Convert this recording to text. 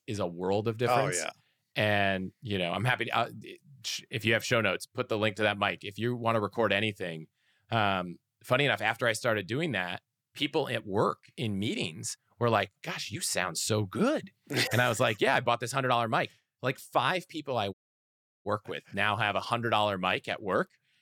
is a world of difference. Oh, yeah. And, you know, I'm happy to, uh, if you have show notes, put the link to that mic if you want to record anything. Um, funny enough, after I started doing that, people at work in meetings were like, gosh, you sound so good. and I was like, yeah, I bought this $100 mic like five people i work with now have a hundred dollar mic at work